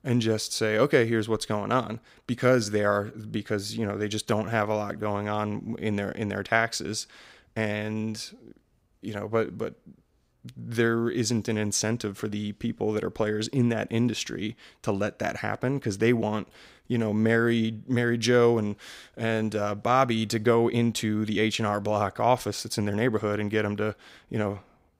and just say, Okay, here's what's going on, because they are because you know, they just don't have a lot going on in their in their taxes. And, you know, but but there isn't an incentive for the people that are players in that industry to let that happen because they want, you know, Mary Mary Joe and and uh, Bobby to go into the H and R Block office that's in their neighborhood and get them to, you know,